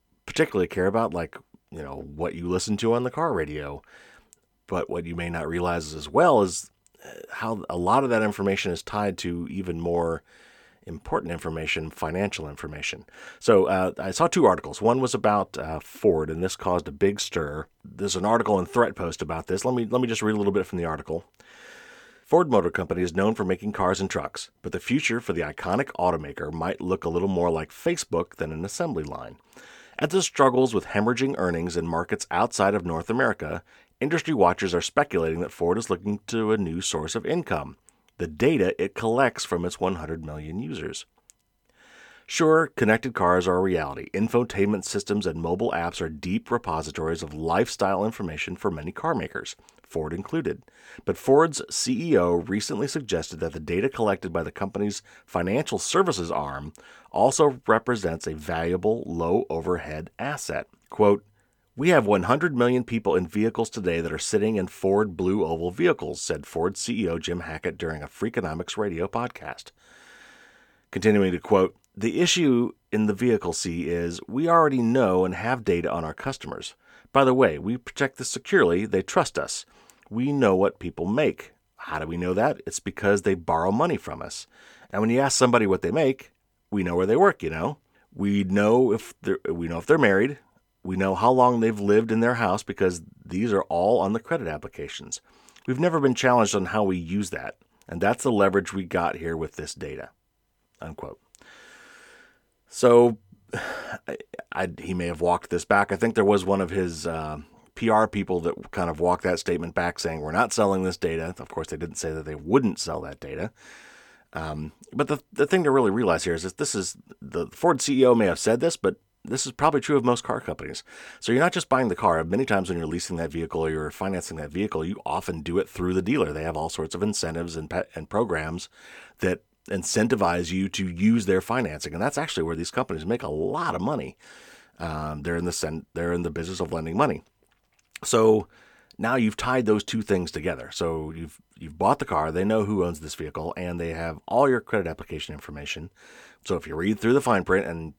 particularly care about, like you know what you listen to on the car radio. But what you may not realize as well is how a lot of that information is tied to even more. Important information, financial information. So uh, I saw two articles. One was about uh, Ford, and this caused a big stir. There's an article in Threat Post about this. Let me, let me just read a little bit from the article. Ford Motor Company is known for making cars and trucks, but the future for the iconic automaker might look a little more like Facebook than an assembly line. As it struggles with hemorrhaging earnings in markets outside of North America, industry watchers are speculating that Ford is looking to a new source of income the data it collects from its 100 million users. Sure, connected cars are a reality. Infotainment systems and mobile apps are deep repositories of lifestyle information for many car makers, Ford included. But Ford's CEO recently suggested that the data collected by the company's financial services arm also represents a valuable low-overhead asset. Quote, we have 100 million people in vehicles today that are sitting in Ford blue oval vehicles," said Ford CEO Jim Hackett during a Freakonomics Radio podcast. Continuing to quote, "The issue in the vehicle C is we already know and have data on our customers. By the way, we protect this securely. They trust us. We know what people make. How do we know that? It's because they borrow money from us. And when you ask somebody what they make, we know where they work. You know, we know if they're, we know if they're married." We know how long they've lived in their house because these are all on the credit applications. We've never been challenged on how we use that. And that's the leverage we got here with this data. Unquote. So I, I, he may have walked this back. I think there was one of his uh, PR people that kind of walked that statement back saying, We're not selling this data. Of course, they didn't say that they wouldn't sell that data. Um, but the, the thing to really realize here is that this is the Ford CEO may have said this, but. This is probably true of most car companies. So you're not just buying the car. Many times when you're leasing that vehicle or you're financing that vehicle, you often do it through the dealer. They have all sorts of incentives and pe- and programs that incentivize you to use their financing, and that's actually where these companies make a lot of money. Um, they're in the sen- they're in the business of lending money. So now you've tied those two things together. So you've you've bought the car. They know who owns this vehicle, and they have all your credit application information. So if you read through the fine print and